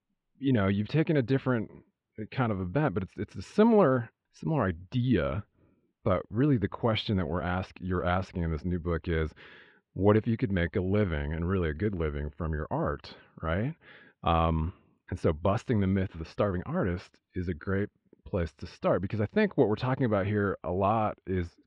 you know, you've taken a different kind of event, but it's it's a similar similar idea. But really, the question that we're ask, you're asking in this new book is, what if you could make a living and really a good living from your art, right? Um, and so, busting the myth of the starving artist is a great place to start because I think what we're talking about here a lot is